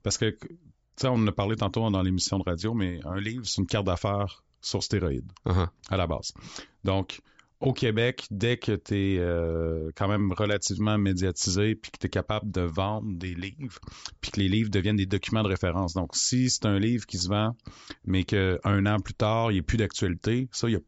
Parce que, ça, on en a parlé tantôt dans l'émission de radio, mais un livre, c'est une carte d'affaires sur stéroïde uh-huh. à la base. Donc, au Québec, dès que tu es euh, quand même relativement médiatisé, puis que tu es capable de vendre des livres, puis que les livres deviennent des documents de référence. Donc, si c'est un livre qui se vend, mais qu'un an plus tard, il n'y ait plus d'actualité, ça, il y a